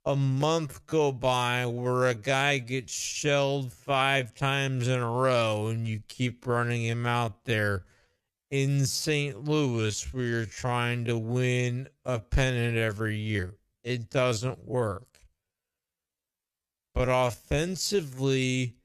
a month go by where a guy gets shelled five times in a row and you keep running him out there in St. Louis where you're trying to win a pennant every year. It doesn't work. But offensively,